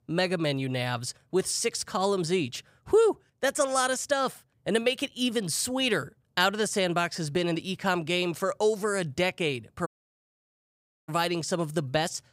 mega menu navs with six columns each. Whew, that's a lot of stuff! And to make it even sweeter, Out of the Sandbox has been in the ecom game for over a decade, providing some of the best